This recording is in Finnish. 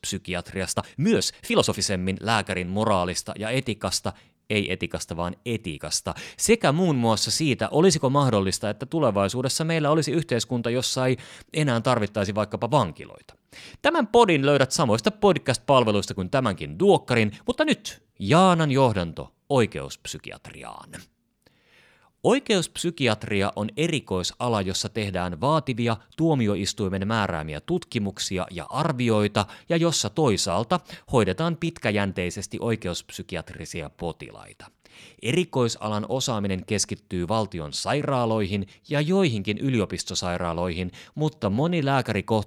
myös filosofisemmin lääkärin moraalista ja etikasta. Ei etikasta vaan etiikasta sekä muun muassa siitä, olisiko mahdollista, että tulevaisuudessa meillä olisi yhteiskunta, jossa ei enää tarvittaisi vaikkapa vankiloita. Tämän podin löydät samoista podcast-palveluista kuin tämänkin duokkarin, mutta nyt Jaanan johdanto oikeuspsykiatriaan. Oikeuspsykiatria on erikoisala, jossa tehdään vaativia tuomioistuimen määräämiä tutkimuksia ja arvioita ja jossa toisaalta hoidetaan pitkäjänteisesti oikeuspsykiatrisia potilaita. Erikoisalan osaaminen keskittyy valtion sairaaloihin ja joihinkin yliopistosairaaloihin, mutta moni lääkäri